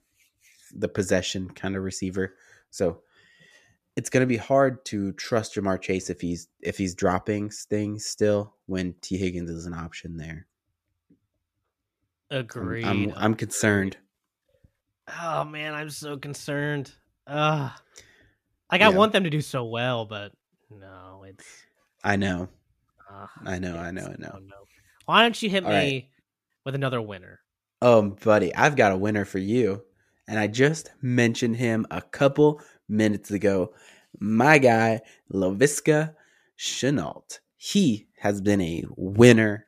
the possession kind of receiver. So it's gonna be hard to trust Jamar Chase if he's if he's dropping things still when T. Higgins is an option there. Agreed. I'm I'm concerned. Oh man, I'm so concerned. Like I want them to do so well, but no, it's I know. Uh, I know, I know, I know. Why don't you hit me with another winner? Oh buddy, I've got a winner for you. And I just mentioned him a couple minutes ago. My guy, LaVisca Chenault. He has been a winner